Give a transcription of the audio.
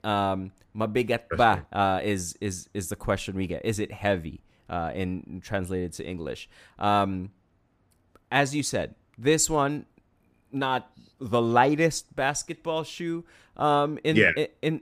um my big uh, is is is the question we get is it heavy uh in, translated to english um, as you said this one. Not the lightest basketball shoe um, in, yeah. in in